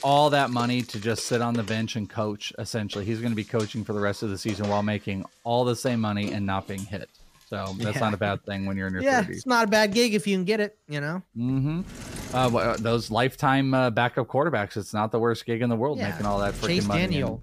all that money to just sit on the bench and coach. Essentially, he's going to be coaching for the rest of the season while making all the same money and not being hit. So that's yeah. not a bad thing when you're in your. Yeah, 30s. it's not a bad gig if you can get it. You know. Mm-hmm. Uh, those lifetime uh, backup quarterbacks. It's not the worst gig in the world. Yeah. Making all that freaking money. Daniel, in.